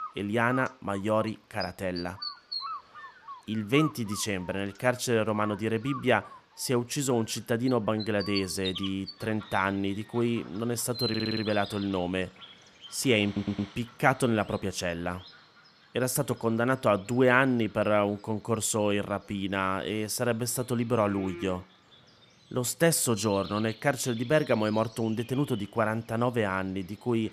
Eliana Maiori Caratella. Il 20 dicembre, nel carcere romano di Rebibbia, si è ucciso un cittadino bangladese di 30 anni, di cui non è stato rivelato il nome. Si è impiccato nella propria cella. Era stato condannato a due anni per un concorso in rapina e sarebbe stato libero a luglio. Lo stesso giorno nel carcere di Bergamo è morto un detenuto di 49 anni di cui